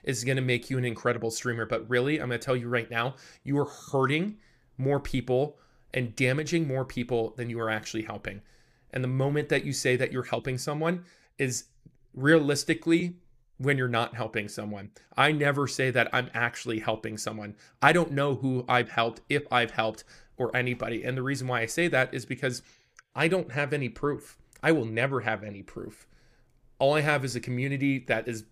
is going to make you an incredible streamer, but really, I'm going to tell you right now, you are hurting more people and damaging more people than you are actually helping and the moment that you say that you're helping someone is realistically when you're not helping someone i never say that i'm actually helping someone i don't know who i've helped if i've helped or anybody and the reason why i say that is because i don't have any proof i will never have any proof all i have is a community that is